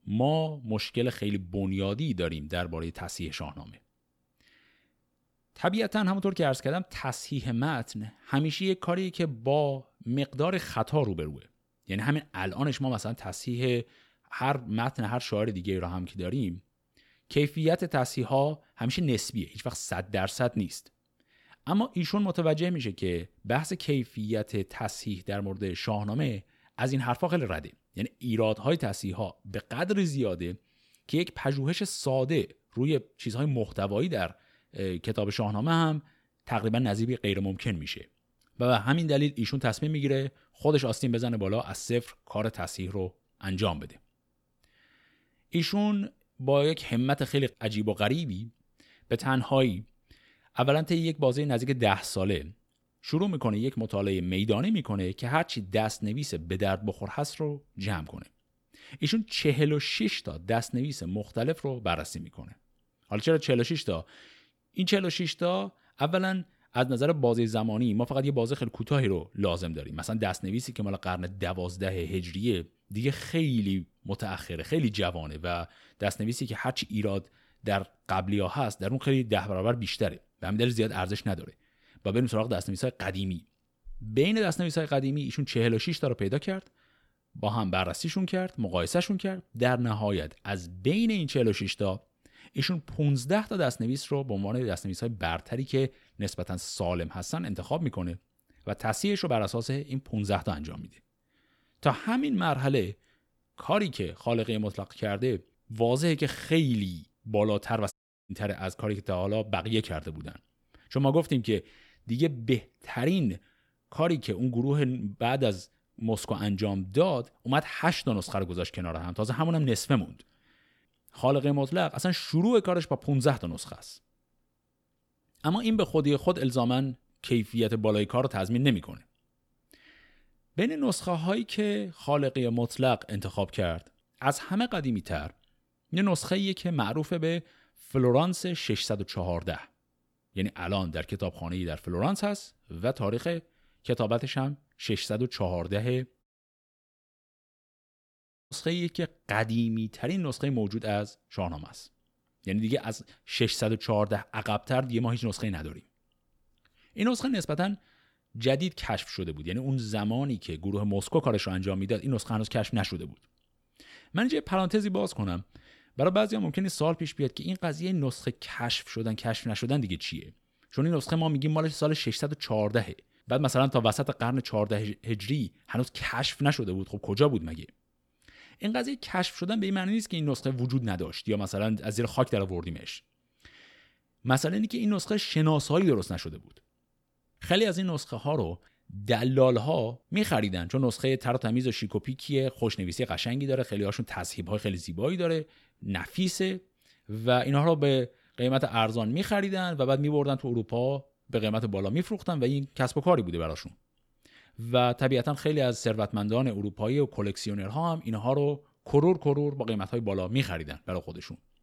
ما مشکل خیلی بنیادی داریم درباره تسیح شاهنامه. طبیعتا همونطور که عرض کردم تصحیح متن همیشه یک کاری که با مقدار خطا رو بروه یعنی همین الانش ما مثلا تصحیح هر متن هر شعر دیگه رو هم که داریم کیفیت تصحیح ها همیشه نسبیه هیچ وقت صد درصد نیست اما ایشون متوجه میشه که بحث کیفیت تصحیح در مورد شاهنامه از این حرفا خیلی رده یعنی ایرادهای تصحیح ها به قدر زیاده که یک پژوهش ساده روی چیزهای محتوایی در کتاب شاهنامه هم تقریبا نزیبی غیر ممکن میشه و به همین دلیل ایشون تصمیم میگیره خودش آستین بزنه بالا از صفر کار تصحیح رو انجام بده ایشون با یک همت خیلی عجیب و غریبی به تنهایی اولا تا یک بازه نزدیک ده ساله شروع میکنه یک مطالعه میدانی میکنه که هرچی دست نویس به درد بخور هست رو جمع کنه ایشون چهل و تا دست نویس مختلف رو بررسی میکنه حالا چرا چهل و تا؟ این 46 تا اولا از نظر بازه زمانی ما فقط یه بازه خیلی کوتاهی رو لازم داریم مثلا دستنویسی که مال قرن دوازده هجریه دیگه خیلی متأخره خیلی جوانه و دستنویسی که هرچی ایراد در قبلی ها هست در اون خیلی ده برابر بیشتره و هم دلیل زیاد ارزش نداره با بریم سراغ دستنویس قدیمی بین دستنویس های قدیمی ایشون 46 تا رو پیدا کرد با هم بررسیشون کرد مقایسهشون کرد در نهایت از بین این 46 تا ایشون 15 تا دستنویس رو به عنوان نویس های برتری که نسبتا سالم هستن انتخاب میکنه و تصحیحش رو بر اساس این 15 تا انجام میده تا همین مرحله کاری که خالقه مطلق کرده واضحه که خیلی بالاتر و سنگین تر از کاری که تا حالا بقیه کرده بودن چون ما گفتیم که دیگه بهترین کاری که اون گروه بعد از مسکو انجام داد اومد هشت نسخه رو گذاشت کنار هم تازه همون هم نصفه موند خالقی مطلق اصلا شروع کارش با 15 تا نسخه است اما این به خودی خود الزامن کیفیت بالای کار رو تضمین نمیکنه بین نسخه هایی که خالقی مطلق انتخاب کرد از همه قدیمی تر یه نسخه ای که معروف به فلورانس 614 یعنی الان در کتابخانه در فلورانس هست و تاریخ کتابتش هم 614 نسخه ایه که قدیمی ترین نسخه موجود از شاهنامه است یعنی دیگه از 614 عقب تر دیگه ما هیچ نسخه, ای نسخه ای نداریم این نسخه نسبتا جدید کشف شده بود یعنی اون زمانی که گروه مسکو کارش رو انجام میداد این نسخه هنوز کشف نشده بود من یه پرانتزی باز کنم برای بعضی هم ممکنه سال پیش بیاد که این قضیه نسخه کشف شدن کشف نشدن دیگه چیه چون این نسخه ما میگیم مال سال 614 بعد مثلا تا وسط قرن 14 هجری هنوز کشف نشده بود خب کجا بود مگه این قضیه کشف شدن به این معنی نیست که این نسخه وجود نداشت یا مثلا از زیر خاک در آوردیمش مثلا این که این نسخه شناسایی درست نشده بود خیلی از این نسخه ها رو دلال ها می خریدن چون نسخه ترتمیز و تمیز خوشنویسی قشنگی داره خیلی هاشون تصحیب های خیلی زیبایی داره نفیسه و اینها رو به قیمت ارزان میخریدن و بعد میبرند تو اروپا به قیمت بالا میفروختن و این کسب و کاری بوده براشون و طبیعتا خیلی از ثروتمندان اروپایی و کلکسیونرها هم اینها رو کرور کرور با قیمت‌های بالا میخریدن برای خودشون